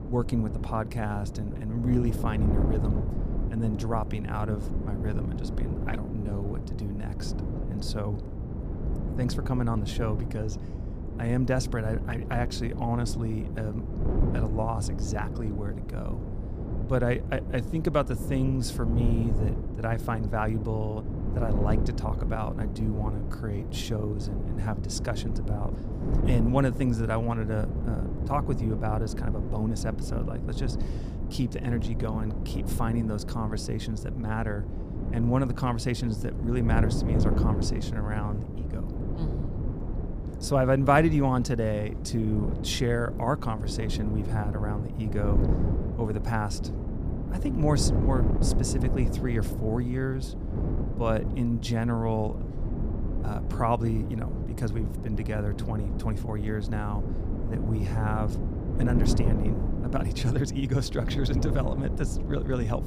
working with the podcast and and really finding a rhythm and then dropping out of my rhythm and just being i don't know what to do next. Mm-hmm. And so thanks for coming on the show because i am desperate. I I actually honestly am at a loss exactly where to go. Mm-hmm. But I, I i think about the things for me that that i find valuable, that i like to talk about and i do want to create shows and and have discussions about. And one of the things that i wanted to uh, talk with you about is kind of a bonus episode like let's just keep the energy going, keep finding those conversations that matter. And one of the conversations that really matters to me is our conversation around ego. Mm-hmm. So I've invited you on today to share our conversation we've had around the ego over the past, I think more, more specifically three or four years. But in general, uh, probably, you know, because we've been together 20, 24 years now that we have an understanding about each other's ego structures and development—that's really really